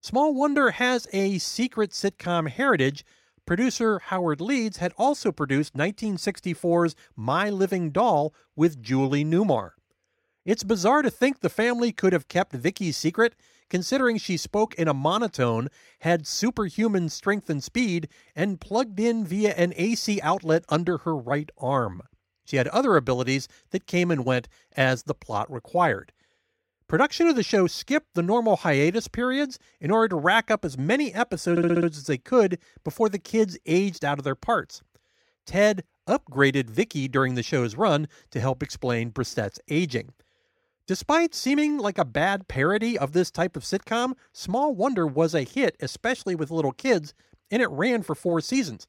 Small Wonder has a secret sitcom heritage. Producer Howard Leeds had also produced 1964's My Living Doll with Julie Newmar. It's bizarre to think the family could have kept Vicky's secret, considering she spoke in a monotone, had superhuman strength and speed, and plugged in via an AC outlet under her right arm. She had other abilities that came and went as the plot required. Production of the show skipped the normal hiatus periods in order to rack up as many episodes as they could before the kids aged out of their parts. Ted upgraded Vicky during the show's run to help explain Brissette's aging. Despite seeming like a bad parody of this type of sitcom, Small Wonder was a hit, especially with little kids, and it ran for four seasons.